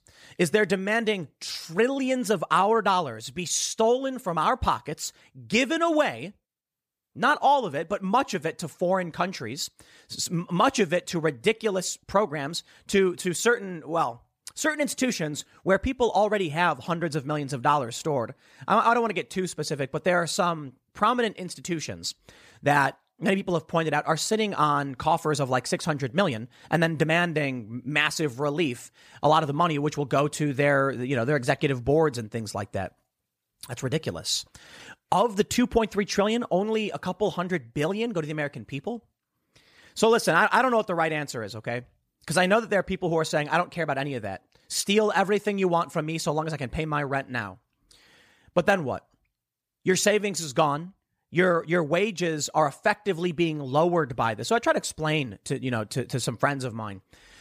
Is they're demanding trillions of our dollars be stolen from our pockets, given away? Not all of it, but much of it to foreign countries, much of it to ridiculous programs, to to certain well, certain institutions where people already have hundreds of millions of dollars stored. I don't want to get too specific, but there are some prominent institutions that many people have pointed out are sitting on coffers of like 600 million and then demanding massive relief a lot of the money which will go to their you know their executive boards and things like that that's ridiculous of the 2.3 trillion only a couple hundred billion go to the american people so listen i, I don't know what the right answer is okay because i know that there are people who are saying i don't care about any of that steal everything you want from me so long as i can pay my rent now but then what your savings is gone your, your wages are effectively being lowered by this. So I try to explain to, you know, to, to some friends of mine,